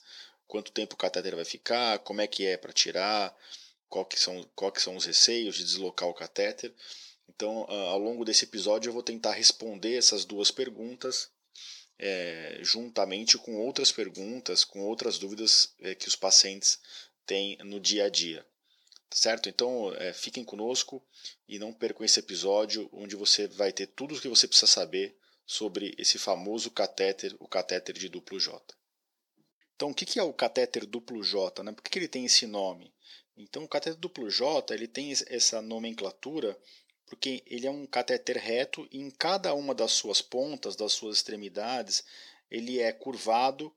quanto tempo o catéter vai ficar, como é que é para tirar, quais são, são os receios de deslocar o catéter. Então, ao longo desse episódio, eu vou tentar responder essas duas perguntas. É, juntamente com outras perguntas, com outras dúvidas é, que os pacientes têm no dia a dia, certo? Então, é, fiquem conosco e não percam esse episódio, onde você vai ter tudo o que você precisa saber sobre esse famoso catéter, o catéter de duplo J. Então, o que é o catéter duplo J? Né? Por que ele tem esse nome? Então, o catéter duplo J, ele tem essa nomenclatura... Porque ele é um catéter reto e em cada uma das suas pontas, das suas extremidades, ele é curvado,